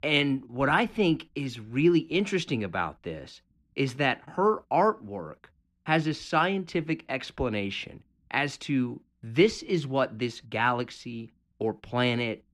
And what I think is really interesting about this is that her artwork has a scientific explanation as to this is what this galaxy or planet